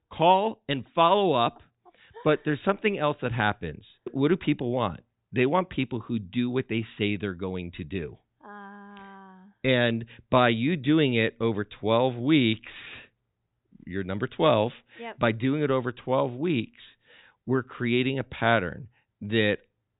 call and follow up but there's something else that happens what do people want they want people who do what they say they're going to do and by you doing it over 12 weeks you're number 12 yep. by doing it over 12 weeks we're creating a pattern that